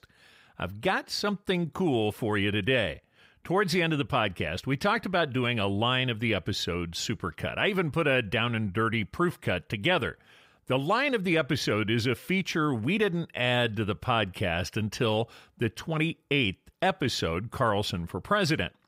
I've got something cool for you today. Towards the end of the podcast, we talked about doing a line of the episode supercut. I even put a down and dirty proof cut together. The line of the episode is a feature we didn't add to the podcast until the 28th episode Carlson for President.